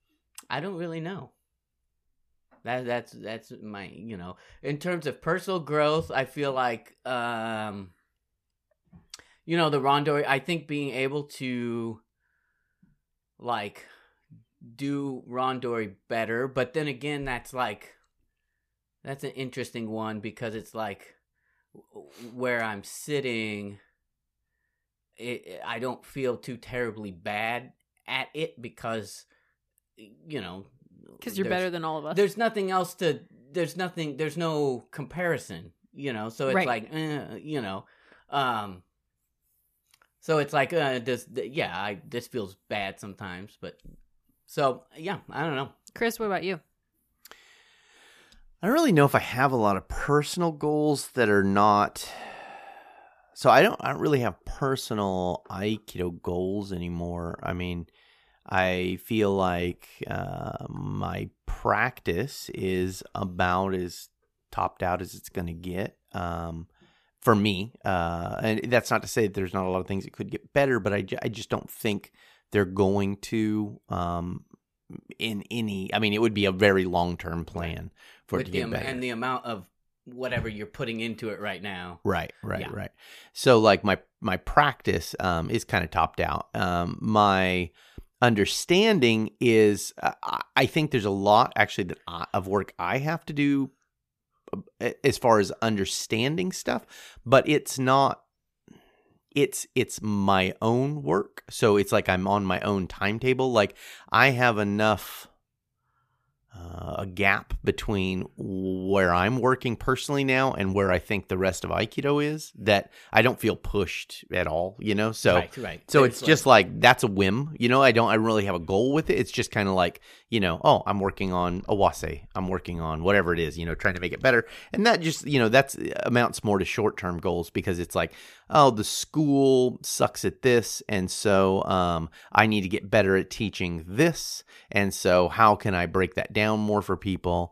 i don't really know that that's that's my you know in terms of personal growth i feel like um you know the rondori i think being able to like do rondori better but then again that's like that's an interesting one because it's like where i'm sitting it, i don't feel too terribly bad at it because you know because you're better than all of us there's nothing else to there's nothing there's no comparison you know so it's right. like eh, you know um so it's like uh this, this, yeah i this feels bad sometimes but so yeah i don't know chris what about you I don't really know if I have a lot of personal goals that are not, so I don't, I don't really have personal Aikido goals anymore. I mean, I feel like, uh, my practice is about as topped out as it's going to get, um, for me. Uh, and that's not to say that there's not a lot of things that could get better, but I, I just don't think they're going to, um in any i mean it would be a very long term plan for to get the better. and the amount of whatever you're putting into it right now right right yeah. right so like my my practice um, is kind of topped out um, my understanding is uh, i think there's a lot actually that I, of work i have to do as far as understanding stuff but it's not it's it's my own work. So it's like I'm on my own timetable. Like I have enough uh, a gap between where I'm working personally now and where I think the rest of Aikido is that I don't feel pushed at all, you know. So right, right. so that's it's like, just like that's a whim, you know. I don't I really have a goal with it. It's just kinda like, you know, oh I'm working on awase I'm working on whatever it is, you know, trying to make it better. And that just, you know, that's amounts more to short term goals because it's like Oh, the school sucks at this. And so um, I need to get better at teaching this. And so, how can I break that down more for people